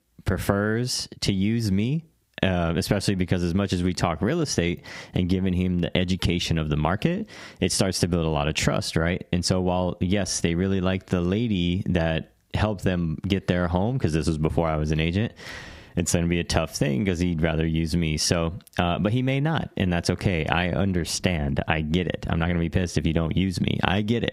prefers to use me, uh, especially because as much as we talk real estate and giving him the education of the market. It starts to build a lot of trust, right? And so, while yes, they really like the lady that helped them get their home, because this was before I was an agent, it's going to be a tough thing because he'd rather use me. So, uh, but he may not, and that's okay. I understand. I get it. I'm not going to be pissed if you don't use me. I get